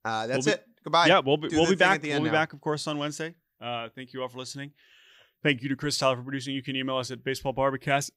that's we'll be, it. Goodbye. Yeah, we'll be, we'll be back. At the end we'll now. be back, of course, on Wednesday. Uh, thank you all for listening. Thank you to Chris Tyler for producing. You can email us at baseballbarbecast